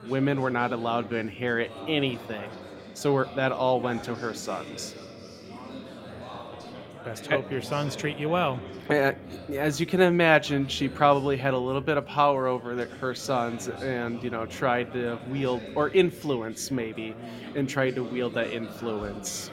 Women were not allowed to inherit anything, so we're, that all went to her sons. Best hope I- your sons treat you well. As you can imagine, she probably had a little bit of power over her sons and you know tried to wield or influence maybe and tried to wield that influence.